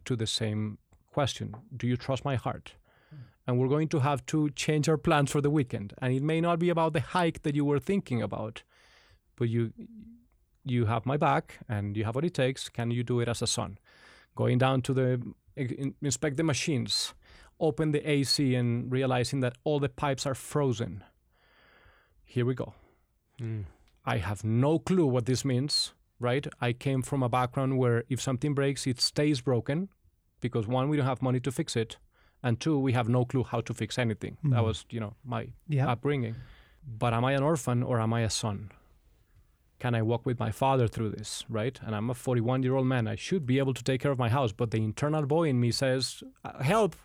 to the same question do you trust my heart mm. and we're going to have to change our plans for the weekend and it may not be about the hike that you were thinking about but you you have my back and you have what it takes can you do it as a son going down to the in, inspect the machines open the ac and realizing that all the pipes are frozen here we go mm. I have no clue what this means, right? I came from a background where if something breaks, it stays broken because one we don't have money to fix it and two we have no clue how to fix anything. Mm-hmm. That was, you know, my yep. upbringing. But am I an orphan or am I a son? Can I walk with my father through this, right? And I'm a 41 year old man. I should be able to take care of my house, but the internal boy in me says, "Help!